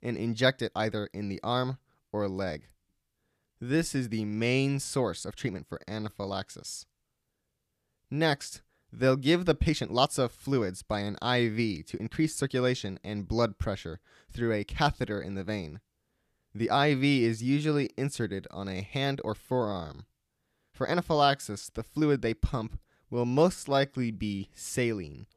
and inject it either in the arm or leg. This is the main source of treatment for anaphylaxis. Next, they'll give the patient lots of fluids by an IV to increase circulation and blood pressure through a catheter in the vein. The IV is usually inserted on a hand or forearm. For anaphylaxis, the fluid they pump. Will most likely be saline.